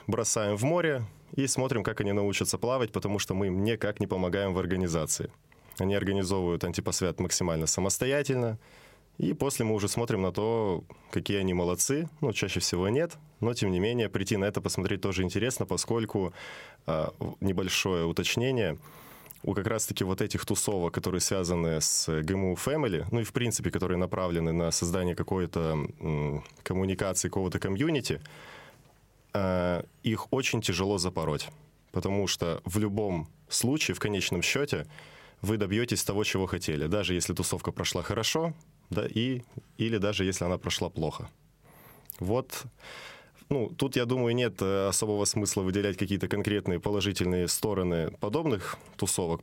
бросаем в море и смотрим, как они научатся плавать, потому что мы им никак не помогаем в организации. Они организовывают антипосвят максимально самостоятельно. И после мы уже смотрим на то, какие они молодцы. Ну, чаще всего нет. Но, тем не менее, прийти на это посмотреть тоже интересно, поскольку, а, небольшое уточнение, у как раз-таки вот этих тусовок, которые связаны с гму Family, ну и, в принципе, которые направлены на создание какой-то м- коммуникации, какого то комьюнити, а, их очень тяжело запороть. Потому что в любом случае, в конечном счете, вы добьетесь того, чего хотели, даже если тусовка прошла хорошо да, и, или даже если она прошла плохо. Вот. Ну, тут, я думаю, нет особого смысла выделять какие-то конкретные положительные стороны подобных тусовок,